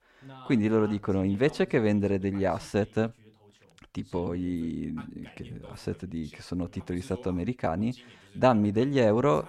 Quindi loro dicono invece che vendere degli asset. Tipo i asset di, che sono titoli di Stato americani, dammi degli euro